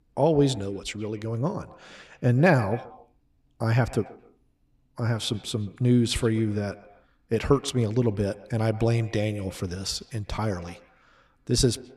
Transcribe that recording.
Always know what's really going on, and now I have to. I have some some news for you that it hurts me a little bit, and I blame Daniel for this entirely. This is